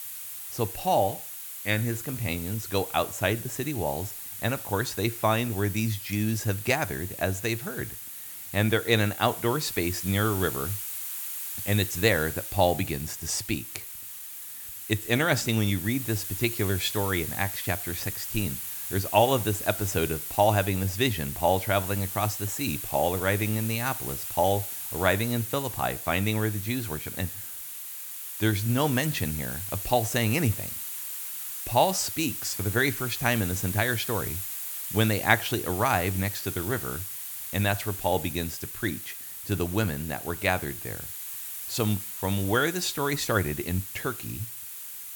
So Paul and his companions go outside the city walls, and of course, they find where these Jews have gathered as they've heard. And they're in an outdoor space near a river, and it's there that Paul begins to speak. It's interesting when you read this particular story in Acts chapter 16. There's all of this episode of Paul having this vision, Paul traveling across the sea, Paul arriving in Neapolis, Paul arriving in Philippi, finding where the Jews worship. And there's no mention here of Paul saying anything. Paul speaks for the very first time in this entire story when they actually arrive next to the river. And that's where Paul begins to preach to the women that were gathered there. So, from where the story started in Turkey,